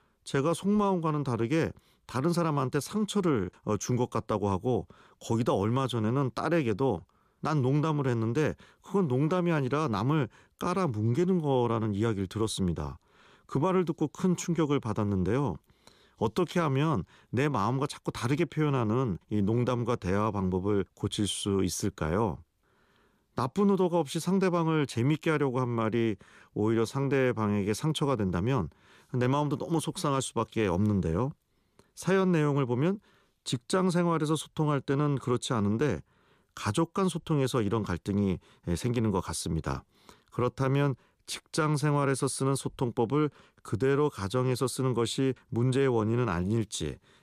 제가 속마음과는 다르게 다른 사람한테 상처를 준것 같다고 하고, 거기다 얼마 전에는 딸에게도 난 농담을 했는데, 그건 농담이 아니라 남을 깔아 뭉개는 거라는 이야기를 들었습니다. 그 말을 듣고 큰 충격을 받았는데요. 어떻게 하면 내 마음과 자꾸 다르게 표현하는 이 농담과 대화 방법을 고칠 수 있을까요 나쁜 의도가 없이 상대방을 재미있게 하려고 한 말이 오히려 상대방에게 상처가 된다면 내 마음도 너무 속상할 수밖에 없는데요 사연 내용을 보면 직장 생활에서 소통할 때는 그렇지 않은데 가족 간 소통에서 이런 갈등이 생기는 것 같습니다 그렇다면 직장 생활에서 쓰는 소통법을 그대로 가정에서 쓰는 것이 문제의 원인은 아닐지